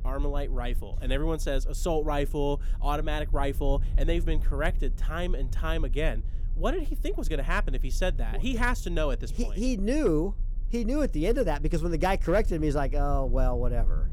armalite rifle and everyone says assault rifle, automatic rifle and they've been corrected time and time again. What did he think was going to happen if he said that? Well, he has to know at this he, point he knew. He knew at the end of that because when the guy corrected him he's like, "Oh, well, whatever."